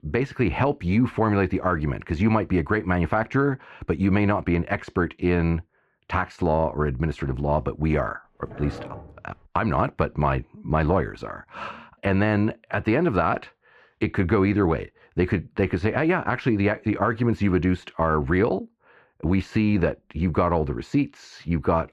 basically help you formulate the argument. Because you might be a great manufacturer, but you may not be an expert in tax law or administrative law. But we are, or at least. I'm not but my my lawyers are. And then at the end of that, it could go either way. They could they could say, oh, yeah, actually the the arguments you've adduced are real. We see that you've got all the receipts, you've got